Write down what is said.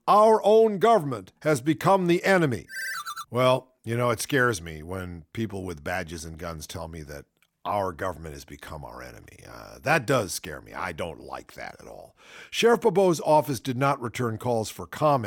"Our own government has become the enemy." Well, you know, it scares me when people with badges and guns tell me that. Our government has become our enemy. Uh, that does scare me. I don't like that at all. Sheriff Bobo's office did not return calls for